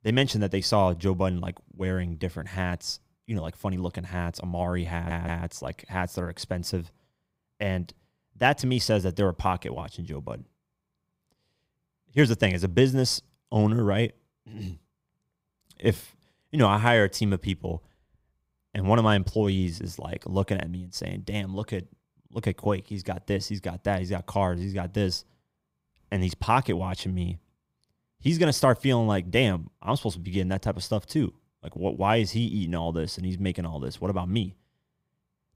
they mentioned that they saw Joe Biden like wearing different hats, you know, like funny looking hats, Amari hats, like hats that are expensive. And that to me says that they're a pocket watching Joe Budden. Here's the thing: as a business owner, right? if you know I hire a team of people, and one of my employees is like looking at me and saying, "Damn, look at look at Quake. He's got this. He's got that. He's got cars. He's got this." And he's pocket watching me. He's gonna start feeling like, "Damn, I'm supposed to be getting that type of stuff too." Like, what? Why is he eating all this and he's making all this? What about me?